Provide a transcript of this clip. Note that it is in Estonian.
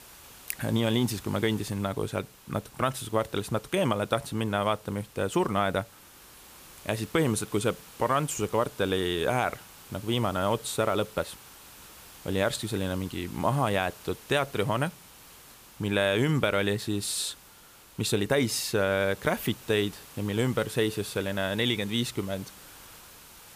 Ja nii oli Indsis , kui ma kõndisin nagu sealt natuke Prantsuse kvartalist natuke eemale , natuk keemale, tahtsin minna vaatama ühte surnuaeda ja siis põhimõtteliselt , kui see Prantsuse kvartali äär nagu viimane ots ära lõppes , oli järsku selline mingi mahajäetud teatrihoone , mille ümber oli siis , mis oli täis graffiteid ja mille ümber seisis selline nelikümmend , viiskümmend